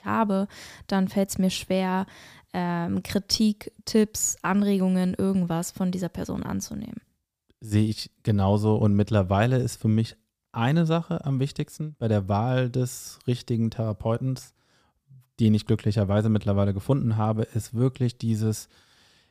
habe, dann fällt es mir schwer, ähm, Kritik, Tipps, Anregungen, irgendwas von dieser Person anzunehmen. Sehe ich genauso. Und mittlerweile ist für mich. Eine Sache am wichtigsten bei der Wahl des richtigen Therapeuten, den ich glücklicherweise mittlerweile gefunden habe, ist wirklich dieses